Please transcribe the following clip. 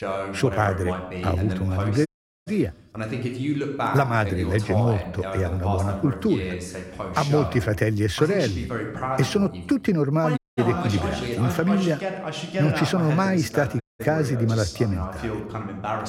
Suo padre ha avuto una libreria, la madre legge molto e ha una buona cultura, ha molti fratelli e sorelle e sono tutti normali ed equilibrati in famiglia. Non ci sono mai stati casi di malattie mentali.